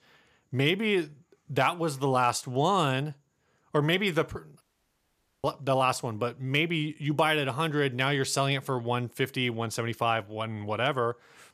$100. Maybe that was the last one or maybe, the, the, the last one but maybe you buy it at 100 now you're selling it for 150 175 1 whatever